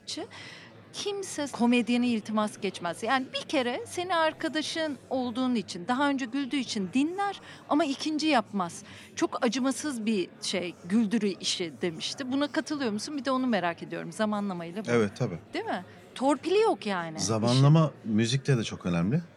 Kimse komedyene iltimas geçmez. Yani bir kere seni arkadaşın olduğun için, daha önce güldüğü için dinler ama ikinci yapmaz. Çok acımasız bir şey güldürü işi demişti. Buna katılıyor musun? Bir de onu merak ediyorum zamanlamayla. Bu. Evet tabii. Değil mi? Torpili yok yani. Zamanlama müzikte de, de çok önemli.